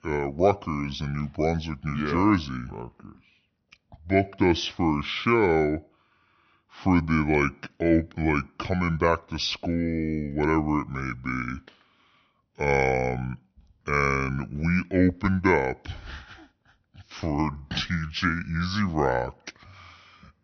Rutgers in New Brunswick, New yeah, Jersey, Rutgers. booked us for a show for the like open, like coming back to school, whatever it may be, um, and we opened up for DJ Easy Rock.